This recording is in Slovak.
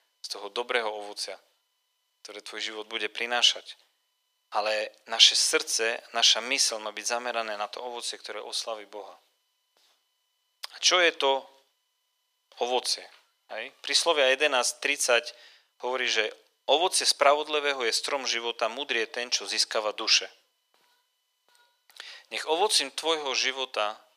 z toho dobrého ovocia, ktoré tvoj život bude prinášať. Ale naše srdce, naša mysl má byť zamerané na to ovoce, ktoré oslaví Boha. A čo je to ovoce. Hej? Pri 11.30 hovorí, že ovoce spravodlivého je strom života, múdry je ten, čo získava duše. Nech ovocím tvojho života